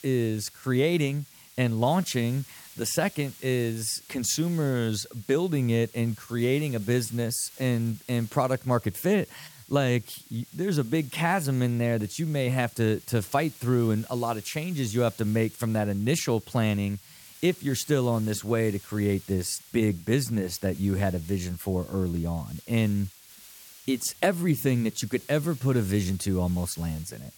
is creating and launching the second is consumers building it and creating a business and and product market fit like there's a big chasm in there that you may have to to fight through and a lot of changes you have to make from that initial planning if you're still on this way to create this big business that you had a vision for early on and it's everything that you could ever put a vision to almost lands in it.